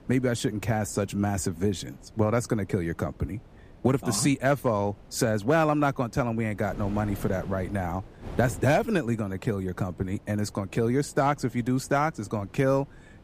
maybe I shouldn't cast such massive visions." Well, that's going to kill your company. What if the uh-huh. CFO says, "Well, I'm not going to tell them we ain't got no money for that right now." That's definitely going to kill your company, and it's going to kill your stocks if you do stocks. It's going to kill